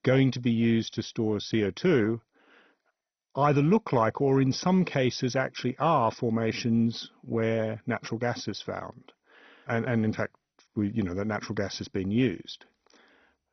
going to be used to store CO2. Either look like, or in some cases actually are formations where natural gas is found. and, and in fact, we, you know that natural gas has been used.